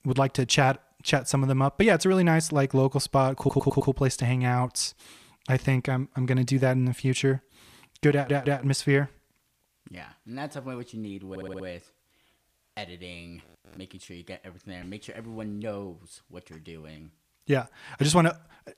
would like to chat chat some of them up but yeah it's a really nice like local spot cool place to hang out i think I'm, I'm gonna do that in the future good atmosphere yeah and that's definitely what you need with editing making sure you get everything there make sure everyone knows what you're doing yeah i just want to